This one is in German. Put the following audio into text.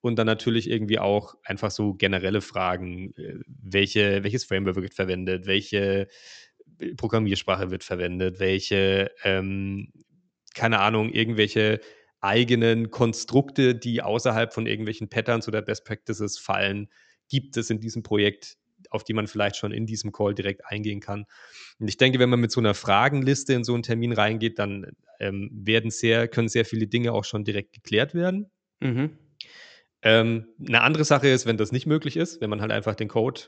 und dann natürlich irgendwie auch einfach so generelle Fragen, welche, welches Framework wird verwendet, welche Programmiersprache wird verwendet, welche, ähm, keine Ahnung, irgendwelche eigenen Konstrukte, die außerhalb von irgendwelchen Patterns oder Best Practices fallen, gibt es in diesem Projekt? auf die man vielleicht schon in diesem Call direkt eingehen kann. Und ich denke, wenn man mit so einer Fragenliste in so einen Termin reingeht, dann ähm, werden sehr können sehr viele Dinge auch schon direkt geklärt werden. Mhm. Ähm, eine andere Sache ist, wenn das nicht möglich ist, wenn man halt einfach den Code